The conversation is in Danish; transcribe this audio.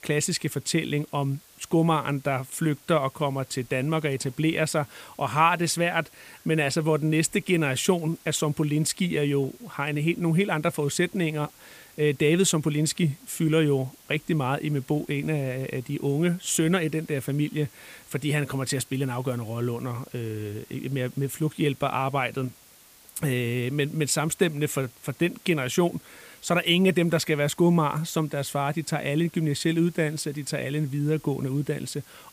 klassiske fortælling om skumaren der flygter og kommer til Danmark og etablerer sig og har det svært. Men altså, hvor den næste generation af er jo har en helt, nogle helt andre forudsætninger. David Sompolinski fylder jo rigtig meget i med Bo, en af de unge sønner i den der familie, fordi han kommer til at spille en afgørende rolle med flugthjælperarbejdet. Men, men samstemmende for, for den generation, så er der ingen af dem, der skal være skomar som deres far. De tager alle en gymnasiel uddannelse, de tager alle en videregående uddannelse.